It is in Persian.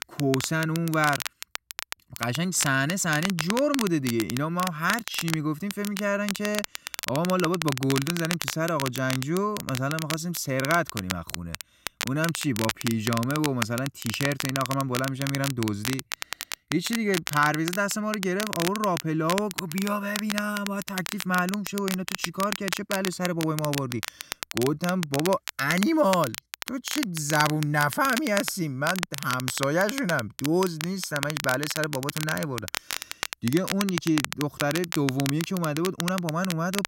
کوسن اون ور. قشنگ صحنه صحنه جرم بوده دیگه اینا ما هر چی میگفتیم فهمی میکردن که آقا ما لابد با گلدون زنیم تو سر آقا جنگجو مثلا ما خواستیم سرقت کنیم از خونه اونم چی با پیژامه و مثلا تیشرت و اینا آقا من بالا میشم میرم دزدی هیچی دیگه پرویز دست ما رو گرفت آور راپلا و بیا ببینم باید تکلیف معلوم شد و اینا تو چیکار کرد چه بله سر بابای ما آوردی گودم بابا انیمال تو چه زبون نفهمی هستی من همسایه شونم دوز نیستم من بله سر بابا تو بردم دیگه اون یکی دختره دومیه که اومده بود اونم با من اومد و